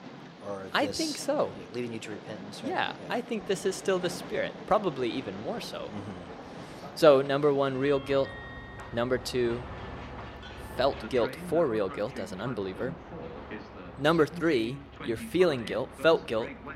or this, i think so yeah, leading you to repentance right? yeah, yeah i think this is still the spirit probably even more so mm-hmm. so number one real guilt number two Felt guilt for real guilt as an unbeliever. Number three, you're feeling guilt, felt guilt